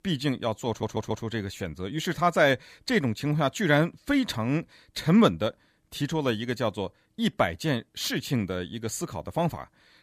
毕竟要做出这个选择，于是他在这种情况下，居然非常沉稳地提出了一个叫做“一百件事情”的一个思考的方法。